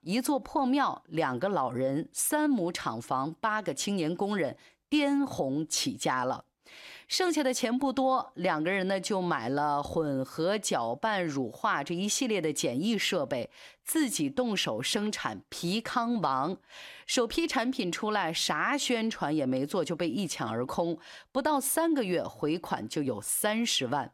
，一座破庙，两个老人，三亩厂房，八个青年工人，颠红起家了。剩下的钱不多，两个人呢就买了混合、搅拌、乳化这一系列的简易设备，自己动手生产皮康王。首批产品出来，啥宣传也没做，就被一抢而空。不到三个月，回款就有三十万。